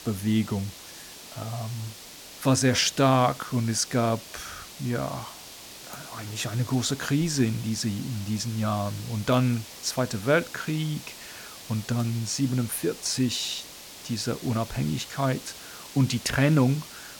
Ähm, war sehr stark und es gab ja eigentlich eine große Krise in, diese, in diesen Jahren. Und dann Zweiter Weltkrieg und dann 1947 diese Unabhängigkeit und die Trennung